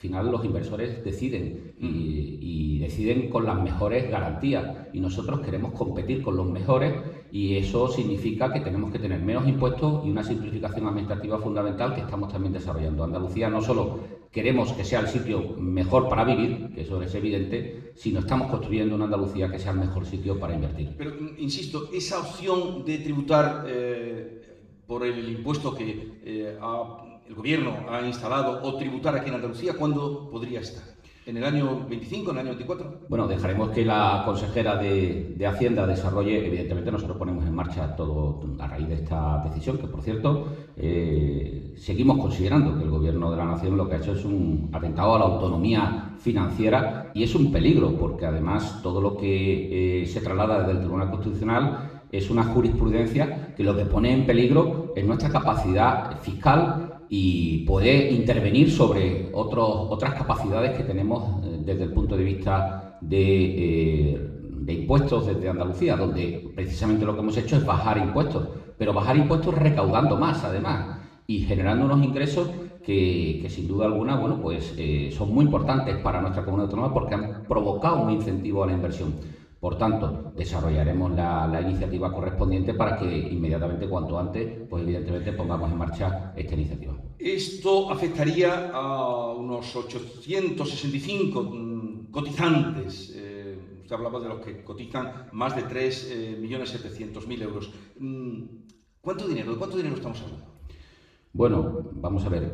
los inversores deciden mm. y, y deciden con las mejores garantías. Y nosotros queremos competir con los mejores y eso significa que tenemos que tener menos impuestos y una simplificación administrativa fundamental que estamos también desarrollando. Andalucía no solo queremos que sea el sitio mejor para vivir, que eso es evidente, sino estamos construyendo una Andalucía que sea el mejor sitio para invertir. Pero, insisto, esa opción de tributar... Eh, por el, el impuesto que eh, a, el Gobierno ha instalado o tributar aquí en Andalucía, ¿cuándo podría estar? ¿En el año 25, en el año 24? Bueno, dejaremos que la consejera de, de Hacienda desarrolle. Evidentemente, nosotros ponemos en marcha todo a raíz de esta decisión, que, por cierto, eh, seguimos considerando que el Gobierno de la Nación lo que ha hecho es un atentado a la autonomía financiera y es un peligro, porque, además, todo lo que eh, se traslada desde el Tribunal Constitucional... Es una jurisprudencia que lo que pone en peligro es nuestra capacidad fiscal y puede intervenir sobre otros, otras capacidades que tenemos desde el punto de vista de, eh, de impuestos desde Andalucía, donde precisamente lo que hemos hecho es bajar impuestos, pero bajar impuestos recaudando más, además sí. y generando unos ingresos que, que sin duda alguna, bueno, pues eh, son muy importantes para nuestra comunidad autónoma porque han provocado un incentivo a la inversión. Por tanto, desarrollaremos la, la iniciativa correspondiente para que inmediatamente, cuanto antes, pues evidentemente pongamos en marcha esta iniciativa. Esto afectaría a unos 865 mmm, cotizantes. Eh, usted hablaba de los que cotizan más de 3.700.000 eh, euros. Mm, ¿Cuánto dinero? ¿De cuánto dinero estamos hablando? Bueno, vamos a ver.